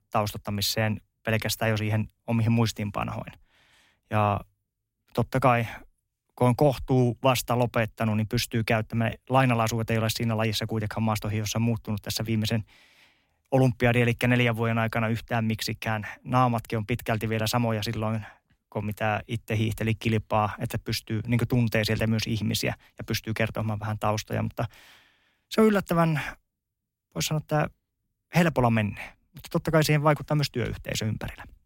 taustattamiseen pelkästään jo siihen omihin muistiinpanhoin. Ja totta kai, kun on kohtuu vasta lopettanut, niin pystyy käyttämään lainalaisuutta, ei ole siinä lajissa kuitenkaan maastohi, jossa on muuttunut tässä viimeisen olympiadi, eli neljän vuoden aikana yhtään miksikään. Naamatkin on pitkälti vielä samoja silloin, kun mitä itse hiihteli kilpaa, että pystyy, niin kuin tuntee sieltä myös ihmisiä ja pystyy kertomaan vähän taustoja, mutta se on yllättävän, voisi sanoa, että helpolla menee. Mutta totta kai siihen vaikuttaa myös työyhteisö ympärillä.